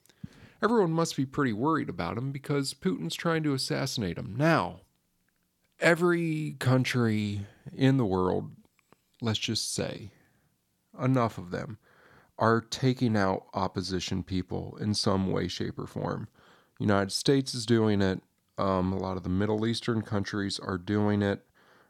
everyone must be pretty worried about him because Putin's trying to assassinate him. Now, every country in the world, let's just say, enough of them are taking out opposition people in some way, shape, or form. United States is doing it. Um, a lot of the Middle Eastern countries are doing it.